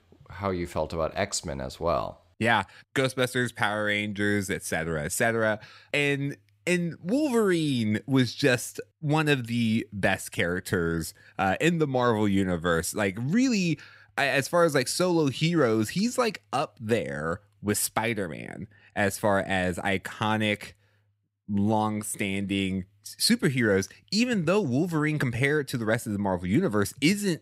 how you felt about X Men as well. Yeah, Ghostbusters, Power Rangers, etc., cetera, etc., cetera. and and wolverine was just one of the best characters uh, in the marvel universe like really as far as like solo heroes he's like up there with spider-man as far as iconic long-standing superheroes even though wolverine compared to the rest of the marvel universe